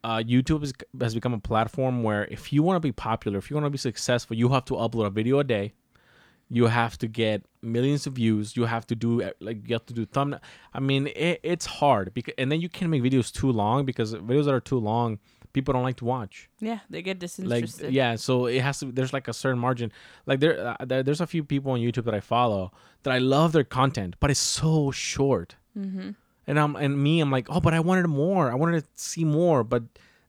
uh, YouTube is, has become a platform where if you want to be popular, if you want to be successful, you have to upload a video a day. You have to get millions of views. You have to do like you have to do thumbnail. I mean, it, it's hard because and then you can't make videos too long because videos that are too long. People don't like to watch. Yeah, they get disinterested. Like, yeah, so it has to. There's like a certain margin. Like there, uh, there's a few people on YouTube that I follow that I love their content, but it's so short. Mm-hmm. And I'm and me, I'm like, oh, but I wanted more. I wanted to see more. But